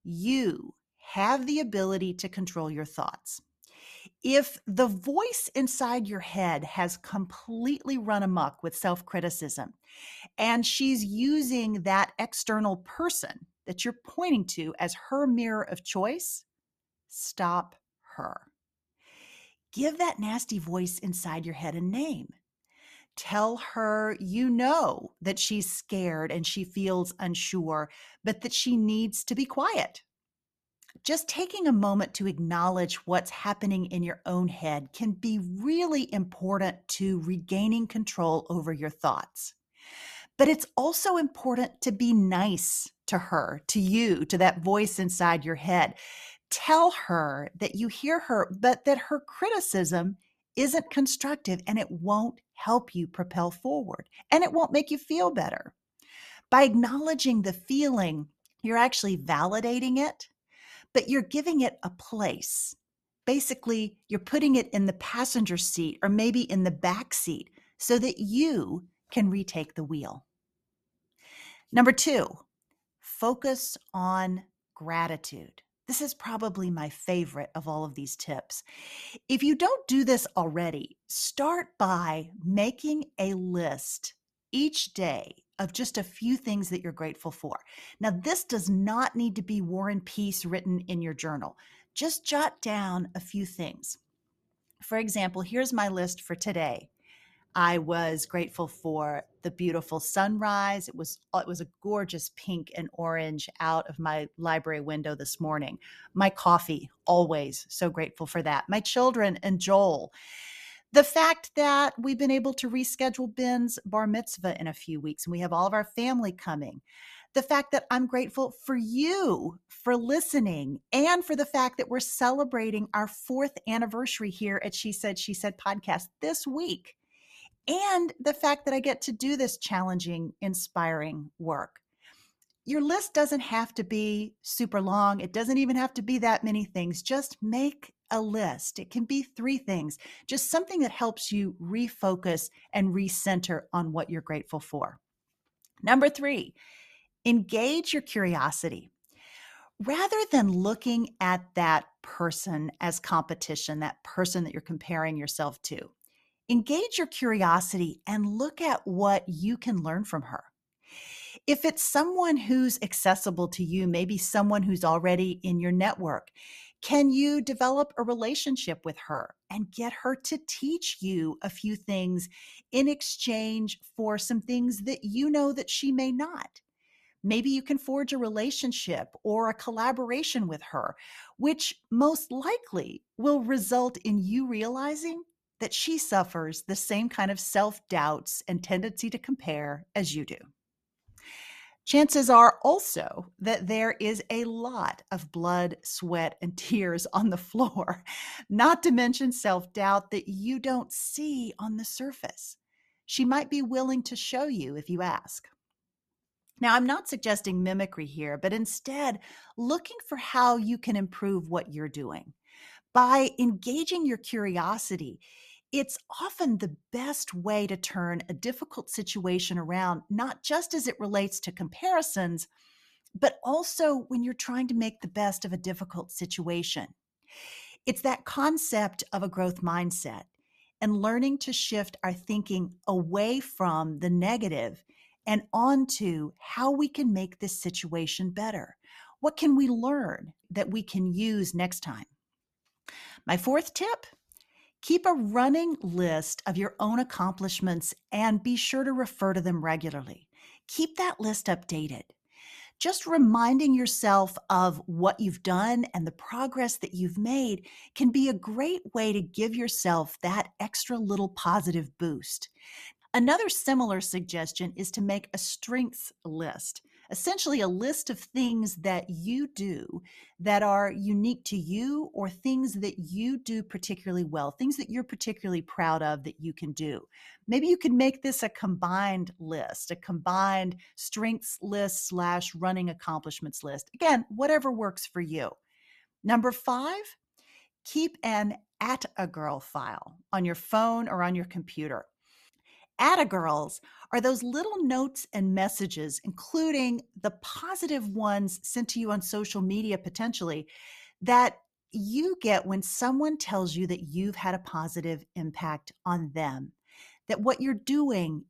you have the ability to control your thoughts. If the voice inside your head has completely run amok with self criticism and she's using that external person that you're pointing to as her mirror of choice, stop her. Give that nasty voice inside your head a name. Tell her you know that she's scared and she feels unsure, but that she needs to be quiet. Just taking a moment to acknowledge what's happening in your own head can be really important to regaining control over your thoughts. But it's also important to be nice to her, to you, to that voice inside your head. Tell her that you hear her, but that her criticism isn't constructive and it won't help you propel forward and it won't make you feel better. By acknowledging the feeling, you're actually validating it. But you're giving it a place. Basically, you're putting it in the passenger seat or maybe in the back seat so that you can retake the wheel. Number two, focus on gratitude. This is probably my favorite of all of these tips. If you don't do this already, start by making a list. Each day of just a few things that you're grateful for. Now, this does not need to be war and peace written in your journal. Just jot down a few things. For example, here's my list for today. I was grateful for the beautiful sunrise. It was it was a gorgeous pink and orange out of my library window this morning. My coffee, always so grateful for that. My children and Joel. The fact that we've been able to reschedule Ben's bar mitzvah in a few weeks and we have all of our family coming. The fact that I'm grateful for you for listening and for the fact that we're celebrating our fourth anniversary here at She Said, She Said podcast this week. And the fact that I get to do this challenging, inspiring work. Your list doesn't have to be super long. It doesn't even have to be that many things. Just make a list. It can be three things, just something that helps you refocus and recenter on what you're grateful for. Number three, engage your curiosity. Rather than looking at that person as competition, that person that you're comparing yourself to, engage your curiosity and look at what you can learn from her. If it's someone who's accessible to you, maybe someone who's already in your network, can you develop a relationship with her and get her to teach you a few things in exchange for some things that you know that she may not? Maybe you can forge a relationship or a collaboration with her, which most likely will result in you realizing that she suffers the same kind of self doubts and tendency to compare as you do. Chances are also that there is a lot of blood, sweat, and tears on the floor, not to mention self doubt that you don't see on the surface. She might be willing to show you if you ask. Now, I'm not suggesting mimicry here, but instead looking for how you can improve what you're doing by engaging your curiosity. It's often the best way to turn a difficult situation around, not just as it relates to comparisons, but also when you're trying to make the best of a difficult situation. It's that concept of a growth mindset and learning to shift our thinking away from the negative and onto how we can make this situation better. What can we learn that we can use next time? My fourth tip. Keep a running list of your own accomplishments and be sure to refer to them regularly. Keep that list updated. Just reminding yourself of what you've done and the progress that you've made can be a great way to give yourself that extra little positive boost. Another similar suggestion is to make a strengths list essentially a list of things that you do that are unique to you or things that you do particularly well things that you're particularly proud of that you can do maybe you can make this a combined list a combined strengths list slash running accomplishments list again whatever works for you number five keep an at a girl file on your phone or on your computer Atta girls are those little notes and messages, including the positive ones sent to you on social media potentially, that you get when someone tells you that you've had a positive impact on them, that what you're doing